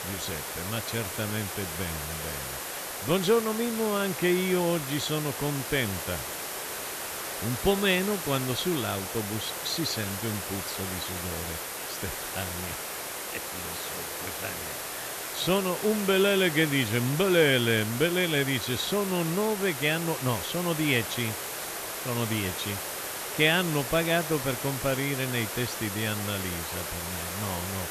Giuseppe, ma certamente bene, bene. Buongiorno Mimo, anche io oggi sono contenta un po meno quando sull'autobus si sente un puzzo di sudore Stefania lo so Stefania sono un belele che dice mbelele, mbelele dice sono nove che hanno no, sono dieci sono dieci che hanno pagato per comparire nei testi di Annalisa per me no no,